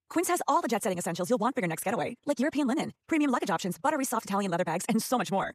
Quince has all the jet-setting essentials you'll want for your next getaway, like European linen, premium luggage options, buttery soft Italian leather bags, and so much more.